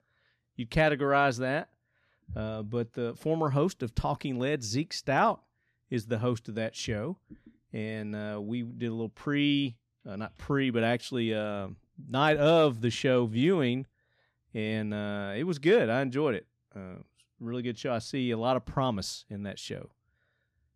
you categorize that. Uh, but the former host of Talking Lead, Zeke Stout, is the host of that show, and uh, we did a little pre—not uh, pre, but actually uh, night of the show viewing, and uh, it was good. I enjoyed it. Uh, it was a really good show. I see a lot of promise in that show.